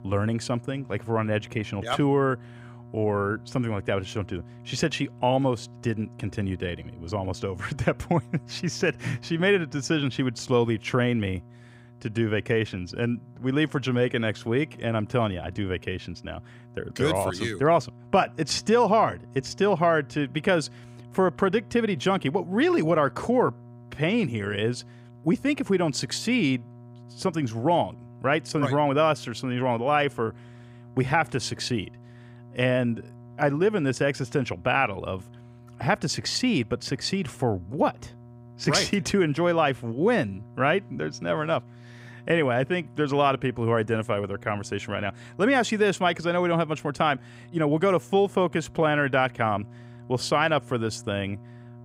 Learning something like if we're on an educational yep. tour or something like that, we just don't do. She said she almost didn't continue dating me; It was almost over at that point. she said she made it a decision she would slowly train me to do vacations, and we leave for Jamaica next week. And I'm telling you, I do vacations now. They're they're awesome. You. They're awesome, but it's still hard. It's still hard to because for a productivity junkie, what really what our core pain here is: we think if we don't succeed, something's wrong. Right? Something's right. wrong with us, or something's wrong with life, or we have to succeed. And I live in this existential battle of I have to succeed, but succeed for what? Succeed right. to enjoy life when? Right? There's never enough. Anyway, I think there's a lot of people who identify with our conversation right now. Let me ask you this, Mike, because I know we don't have much more time. You know, we'll go to fullfocusplanner.com, we'll sign up for this thing.